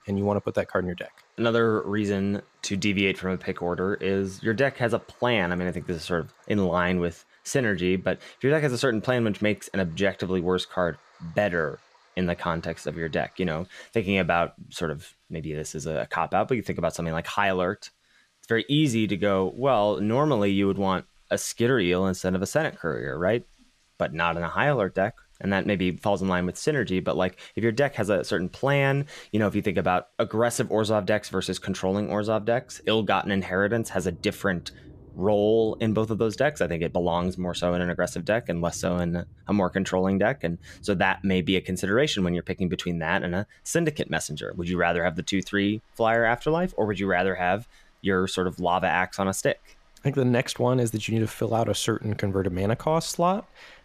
and you want to put that card in your deck. Another reason to deviate from a pick order is your deck has a plan. I mean, I think this is sort of in line with synergy, but if your deck has a certain plan, which makes an objectively worse card better in the context of your deck, you know, thinking about sort of maybe this is a cop out, but you think about something like High Alert it's very easy to go, well, normally you would want a skitter eel instead of a senate courier, right? but not in a high alert deck. and that maybe falls in line with synergy, but like if your deck has a certain plan, you know, if you think about aggressive orzov decks versus controlling orzov decks, ill-gotten inheritance has a different role in both of those decks. i think it belongs more so in an aggressive deck and less so in a more controlling deck. and so that may be a consideration when you're picking between that and a syndicate messenger. would you rather have the 2-3 flyer afterlife or would you rather have your sort of lava axe on a stick i think the next one is that you need to fill out a certain converted mana cost slot